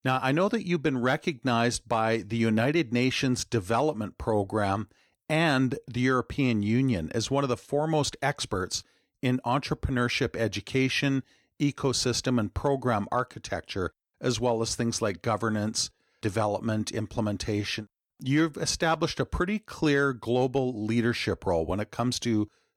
Now, I know that you've been recognized by the United Nations Development Program and the European Union as one of the foremost experts in entrepreneurship education, ecosystem, and program architecture, as well as things like governance, development, implementation. You've established a pretty clear global leadership role when it comes to